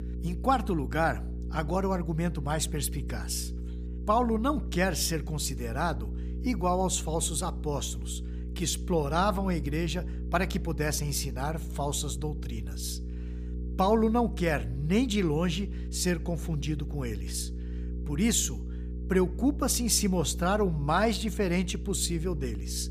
Em quarto lugar, agora o argumento mais perspicaz. Paulo não quer ser considerado igual aos falsos apóstolos, que exploravam a igreja para que pudessem ensinar falsas doutrinas. Paulo não quer nem de longe ser confundido com eles. Por isso, Preocupa-se em se mostrar o mais diferente possível deles.